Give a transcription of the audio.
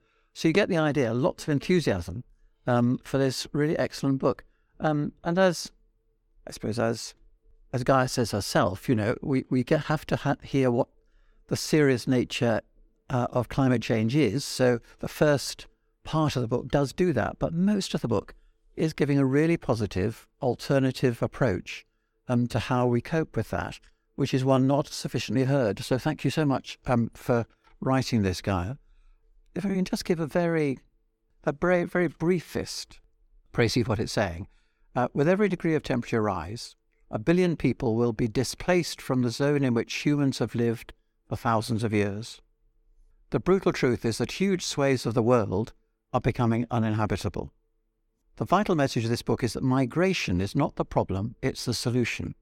so you get the idea, lots of enthusiasm um, for this really excellent book. Um, and as, i suppose, as, as gaia says herself, you know, we, we have to ha- hear what the serious nature uh, of climate change is. so the first part of the book does do that. but most of the book, is giving a really positive alternative approach um, to how we cope with that, which is one not sufficiently heard. So, thank you so much um, for writing this, Gaia. If I can just give a very, a very, very briefest, of what it's saying. Uh, with every degree of temperature rise, a billion people will be displaced from the zone in which humans have lived for thousands of years. The brutal truth is that huge swathes of the world are becoming uninhabitable. The vital message of this book is that migration is not the problem, it's the solution.